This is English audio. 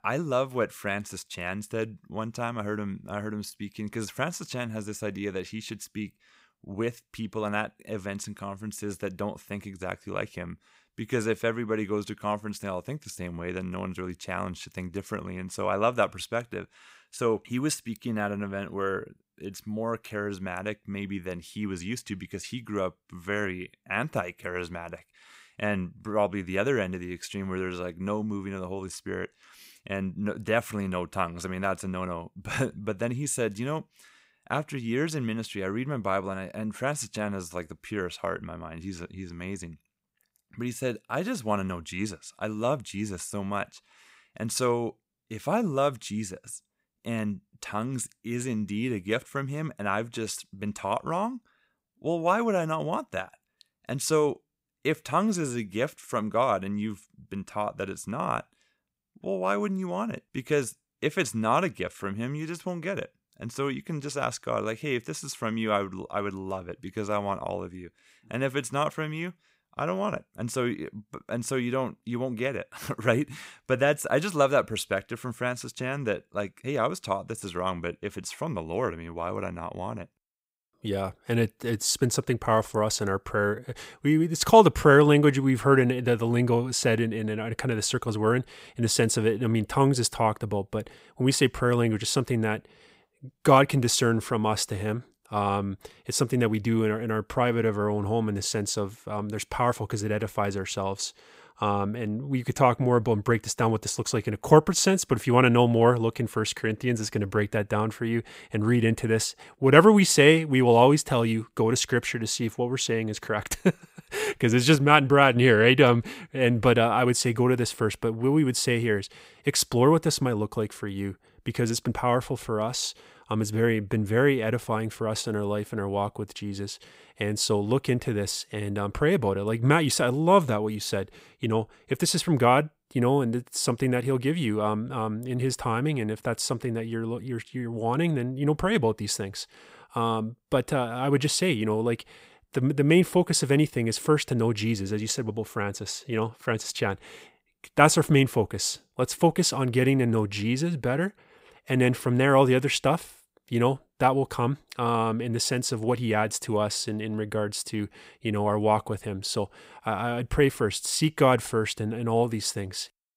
i love what francis chan said one time i heard him i heard him speaking because francis chan has this idea that he should speak with people and at events and conferences that don't think exactly like him, because if everybody goes to conference, they all think the same way. Then no one's really challenged to think differently, and so I love that perspective. So he was speaking at an event where it's more charismatic, maybe than he was used to, because he grew up very anti-charismatic and probably the other end of the extreme, where there's like no moving of the Holy Spirit and no, definitely no tongues. I mean, that's a no-no. But but then he said, you know. After years in ministry, I read my Bible, and, I, and Francis Chan is like the purest heart in my mind. He's, a, he's amazing. But he said, I just want to know Jesus. I love Jesus so much. And so if I love Jesus, and tongues is indeed a gift from him, and I've just been taught wrong, well, why would I not want that? And so if tongues is a gift from God, and you've been taught that it's not, well, why wouldn't you want it? Because if it's not a gift from him, you just won't get it. And so you can just ask God, like, "Hey, if this is from you, I would I would love it because I want all of you. And if it's not from you, I don't want it. And so, and so you don't you won't get it, right? But that's I just love that perspective from Francis Chan that, like, "Hey, I was taught this is wrong, but if it's from the Lord, I mean, why would I not want it? Yeah, and it it's been something powerful for us in our prayer. We it's called a prayer language we've heard in the, the lingo said in in kind of the circles we're in in the sense of it. I mean, tongues is talked about, but when we say prayer language, is something that. God can discern from us to Him. Um, it's something that we do in our in our private of our own home. In the sense of um, there's powerful because it edifies ourselves, um, and we could talk more about and break this down what this looks like in a corporate sense. But if you want to know more, look in First Corinthians. It's going to break that down for you and read into this. Whatever we say, we will always tell you. Go to Scripture to see if what we're saying is correct, because it's just Matt and Brad in here, right? Um, and but uh, I would say go to this first. But what we would say here is explore what this might look like for you, because it's been powerful for us. Um, it's very been very edifying for us in our life and our walk with Jesus, and so look into this and um, pray about it. Like Matt, you said, I love that what you said. You know, if this is from God, you know, and it's something that He'll give you, um, um, in His timing, and if that's something that you're you're you're wanting, then you know, pray about these things. Um, but uh, I would just say, you know, like the the main focus of anything is first to know Jesus, as you said, about Francis. You know, Francis Chan. That's our main focus. Let's focus on getting to know Jesus better and then from there all the other stuff you know that will come um, in the sense of what he adds to us and in, in regards to you know our walk with him so uh, i would pray first seek god first and all these things